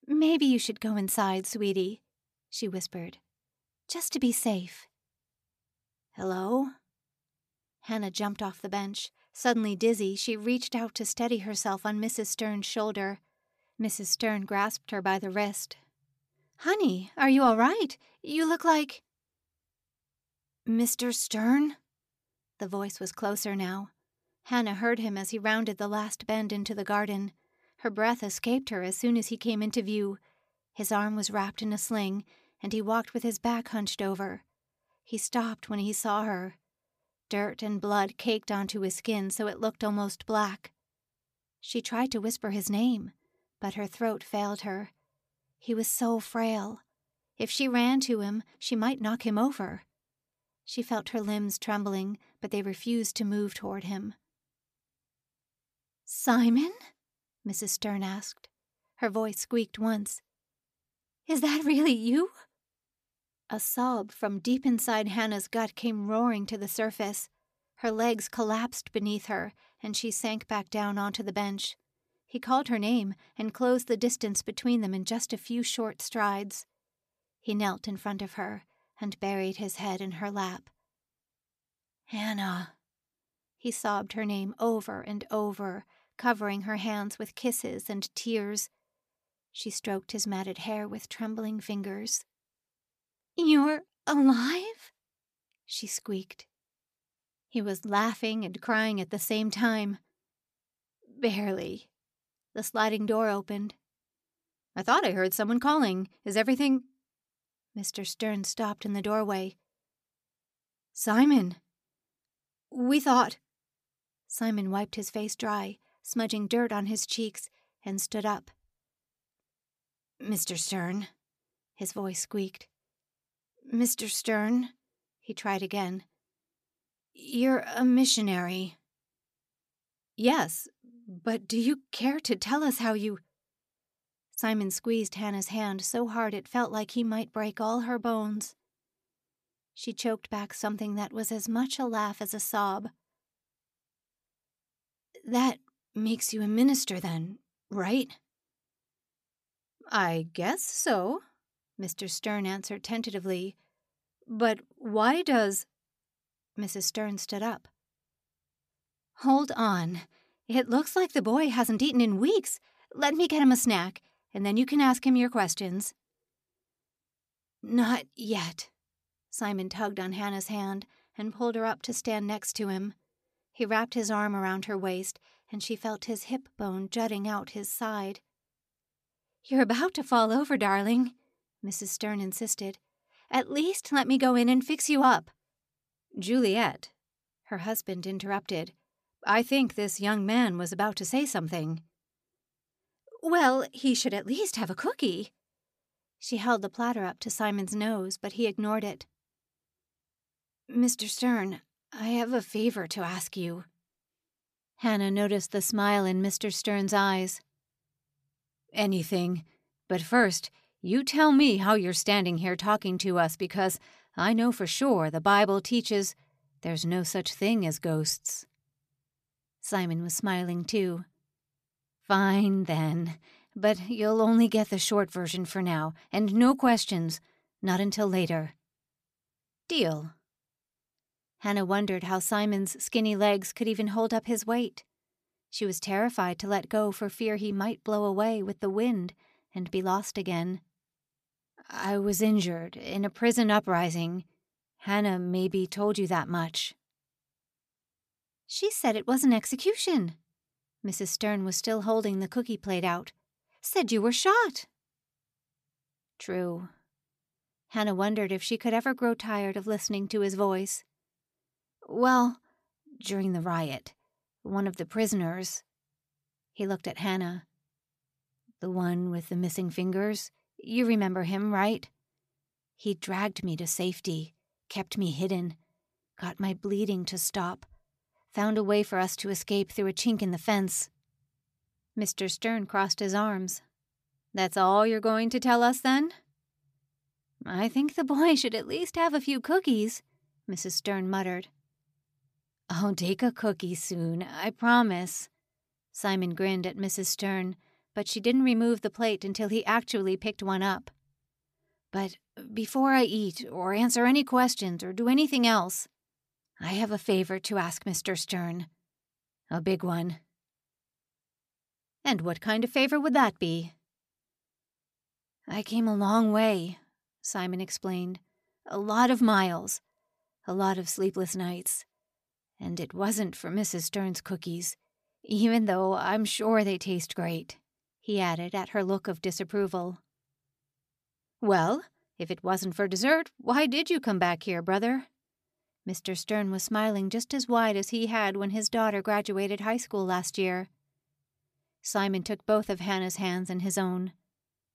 Maybe you should go inside, sweetie, she whispered, just to be safe. Hello? Hannah jumped off the bench. Suddenly dizzy, she reached out to steady herself on Mrs. Stern's shoulder. Mrs. Stern grasped her by the wrist. Honey, are you all right? You look like Mr. Stern. The voice was closer now. Hannah heard him as he rounded the last bend into the garden. Her breath escaped her as soon as he came into view. His arm was wrapped in a sling, and he walked with his back hunched over. He stopped when he saw her. Dirt and blood caked onto his skin so it looked almost black. She tried to whisper his name, but her throat failed her. He was so frail. If she ran to him, she might knock him over. She felt her limbs trembling, but they refused to move toward him. Simon? Mrs. Stern asked. Her voice squeaked once. Is that really you? A sob from deep inside Hannah's gut came roaring to the surface. Her legs collapsed beneath her, and she sank back down onto the bench. He called her name and closed the distance between them in just a few short strides. He knelt in front of her and buried his head in her lap. Anna, he sobbed her name over and over, covering her hands with kisses and tears. She stroked his matted hair with trembling fingers. You're alive? she squeaked. He was laughing and crying at the same time. Barely. The sliding door opened. I thought I heard someone calling. Is everything. Mr. Stern stopped in the doorway. Simon! We thought. Simon wiped his face dry, smudging dirt on his cheeks, and stood up. Mr. Stern, his voice squeaked. Mr. Stern, he tried again. You're a missionary. Yes. But do you care to tell us how you.? Simon squeezed Hannah's hand so hard it felt like he might break all her bones. She choked back something that was as much a laugh as a sob. That makes you a minister, then, right? I guess so, Mr. Stern answered tentatively. But why does.? Mrs. Stern stood up. Hold on. It looks like the boy hasn't eaten in weeks. Let me get him a snack, and then you can ask him your questions. Not yet. Simon tugged on Hannah's hand and pulled her up to stand next to him. He wrapped his arm around her waist, and she felt his hip bone jutting out his side. You're about to fall over, darling, Mrs. Stern insisted. At least let me go in and fix you up. Juliet, her husband interrupted. I think this young man was about to say something. Well, he should at least have a cookie. She held the platter up to Simon's nose, but he ignored it. Mr. Stern, I have a favor to ask you. Hannah noticed the smile in Mr. Stern's eyes. Anything, but first, you tell me how you're standing here talking to us, because I know for sure the Bible teaches there's no such thing as ghosts. Simon was smiling, too. Fine, then, but you'll only get the short version for now, and no questions, not until later. Deal. Hannah wondered how Simon's skinny legs could even hold up his weight. She was terrified to let go for fear he might blow away with the wind and be lost again. I was injured in a prison uprising. Hannah maybe told you that much. She said it was an execution. Mrs. Stern was still holding the cookie plate out. Said you were shot. True. Hannah wondered if she could ever grow tired of listening to his voice. Well, during the riot, one of the prisoners. He looked at Hannah. The one with the missing fingers. You remember him, right? He dragged me to safety, kept me hidden, got my bleeding to stop. Found a way for us to escape through a chink in the fence. Mr. Stern crossed his arms. That's all you're going to tell us, then? I think the boy should at least have a few cookies, Mrs. Stern muttered. I'll take a cookie soon, I promise. Simon grinned at Mrs. Stern, but she didn't remove the plate until he actually picked one up. But before I eat or answer any questions or do anything else, I have a favor to ask Mr. Stern. A big one. And what kind of favor would that be? I came a long way, Simon explained. A lot of miles. A lot of sleepless nights. And it wasn't for Mrs. Stern's cookies, even though I'm sure they taste great, he added at her look of disapproval. Well, if it wasn't for dessert, why did you come back here, brother? Mr. Stern was smiling just as wide as he had when his daughter graduated high school last year. Simon took both of Hannah's hands in his own.